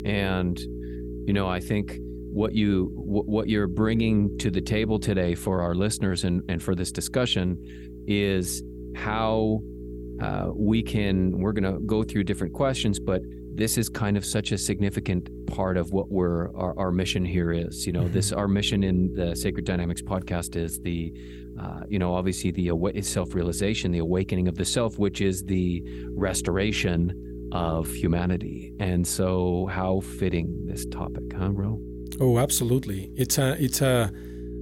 and you know, I think what you what you're bringing to the table today for our listeners and, and for this discussion is how uh, we can, we're gonna go through different questions, but this is kind of such a significant part of what we're our, our mission here is. You know, mm-hmm. this our mission in the sacred dynamics podcast is the, uh, you know, obviously the awa- self-realization, the awakening of the self, which is the restoration of humanity and so how fitting this topic huh Ro? oh absolutely it's a it's a,